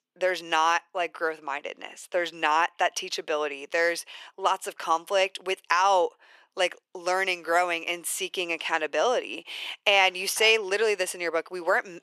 there's not like growth mindedness. There's not that teachability. There's lots of conflict without like learning, growing, and seeking accountability. And you say literally this in your book we weren't